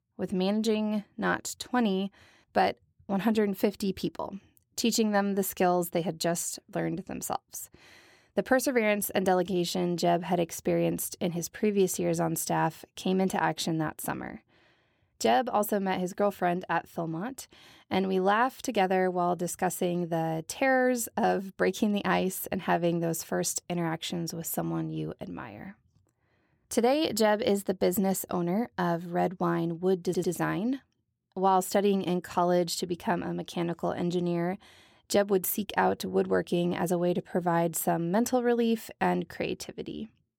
with managing not 20, but 150 people, teaching them the skills they had just learned themselves. The perseverance and delegation Jeb had experienced in his previous years on staff came into action that summer. Jeb also met his girlfriend at Philmont, and we laughed together while discussing the terrors of breaking the ice and having those first interactions with someone you admire. Today, Jeb is the business owner of Red Wine Wood Design. While studying in college to become a mechanical engineer, Jeb would seek out woodworking as a way to provide some mental relief and creativity.